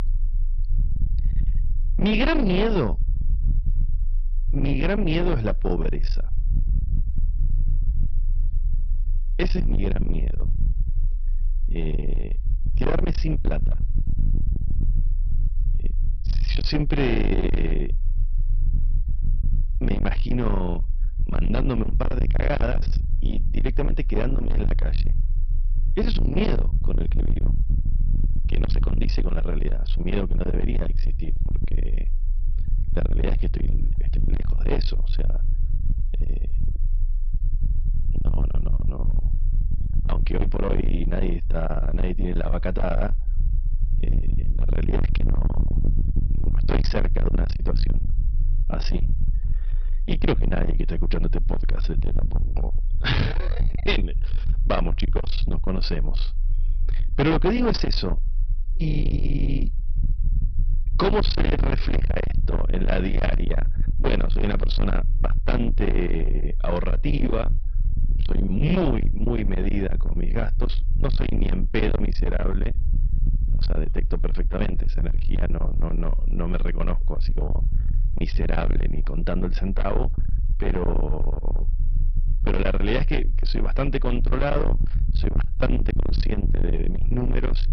Mi gran miedo, mi gran miedo es la pobreza. Ese es mi gran miedo. Eh, quedarme sin plata. Yo siempre me imagino mandándome un par de cagadas y directamente quedándome en la calle. Ese es un miedo con el que vivo. Que no se condice con la realidad. Es un miedo que no debería existir. Porque la realidad es que estoy. estoy lejos de eso. O sea. Eh, no, no, no, no. Aunque hoy por hoy nadie está. Nadie tiene la vaca atada, eh, La realidad es que no. No estoy cerca de una situación así. Y creo que nadie que está escuchando este podcast esté tampoco... Vamos, chicos, nos conocemos. Pero lo que digo es eso. ¿Y cómo se refleja esto en la diaria? Bueno, soy una persona bastante ahorrativa. Soy muy, muy medida con mis gastos. No soy ni en pedo miserable. O sea, detecto perfectamente esa energía, no, no, no, no me reconozco así como miserable ni contando el centavo, pero, pero la realidad es que, que soy bastante controlado, soy bastante consciente de, de mis números